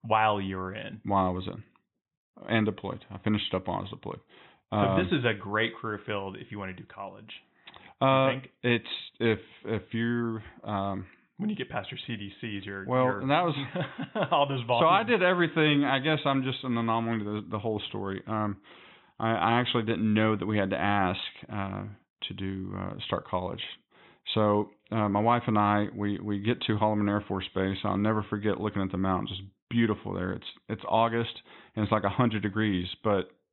while you were in, while I was in and deployed, I finished up on was deployed. So um, this is a great career field. If you want to do college, I uh, Think it's if, if you're, um, when you get past your CDCs, you're well, and that was all those. So lines. I did everything. I guess I'm just an anomaly to the, the whole story. Um, I actually didn't know that we had to ask uh, to do uh, start college. So uh, my wife and I, we we get to Holloman Air Force Base. I'll never forget looking at the mountains. just beautiful there. It's it's August and it's like hundred degrees, but